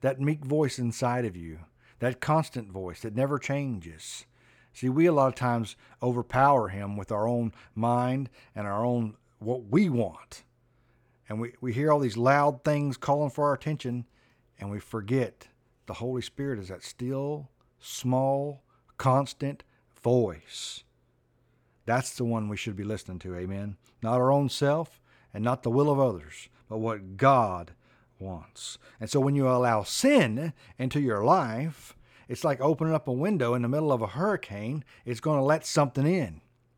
that meek voice inside of you, that constant voice that never changes. See, we a lot of times overpower him with our own mind and our own what we want. And we, we hear all these loud things calling for our attention, and we forget the Holy Spirit is that still small, constant voice. That's the one we should be listening to. Amen. Not our own self. And not the will of others, but what God wants. And so when you allow sin into your life, it's like opening up a window in the middle of a hurricane. It's going to let something in.